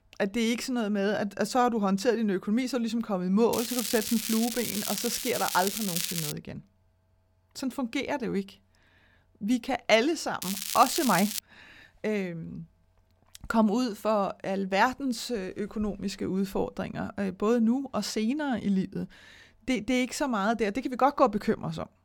at det er ikke sådan noget med, at, at så har du håndteret din økonomi, så er du ligesom kommet i mål, så kan du sætte sådan en flueben, og så sker der aldrig nogensinde noget igen. Sådan fungerer det jo ikke. Vi kan alle sammen, også mig, øh, komme ud for al verdens økonomiske udfordringer, øh, både nu og senere i livet. Det, det er ikke så meget der, det kan vi godt gå og bekymre os om.